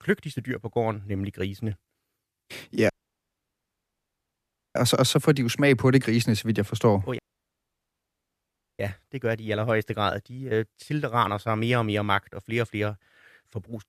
kløgtigste dyr på gården, nemlig grisene. Ja, og så, og så får de jo smag på det grisene, så vidt jeg forstår. Oh ja, det gør de i allerhøjeste grad. De øh, tiltræner sig mere og mere magt og flere og flere